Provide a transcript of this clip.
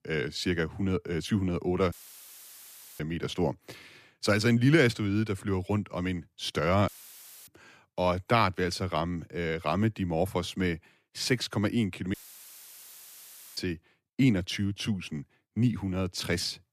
meter stor. Så altså en lille asteroid, der flyver rundt om en større Og DART vil altså ramme, ramme, Dimorphos med 6,1 km til